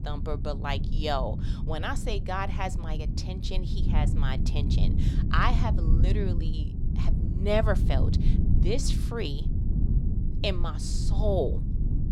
thumper but like yo when I say God has my attention he has my attention I have literally have never felt this free in my soul